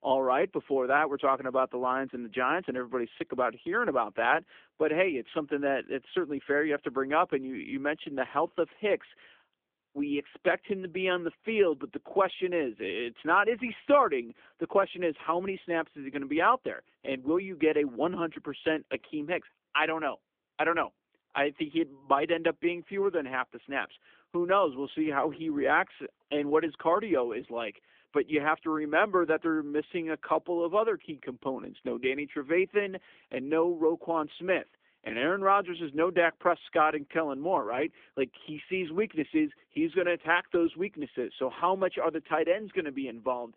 all right before that we're talking about the lions and the giants and everybody's sick about hearing about that but hey it's something that it's certainly fair you have to bring up and you, you mentioned the health of hicks we expect him to be on the field, but the question is: it's not, is he starting? The question is, how many snaps is he going to be out there? And will you get a 100% Akeem Hicks? I don't know. I don't know. I think it might end up being fewer than half the snaps. Who knows? We'll see how he reacts and what his cardio is like. But you have to remember that they're missing a couple of other key components: no Danny Trevathan and no Roquan Smith. And Aaron Rodgers is no Dak Press Scott and Kellen Moore, right? Like he sees weaknesses, he's going to attack those weaknesses. So how much are the tight ends going to be involved?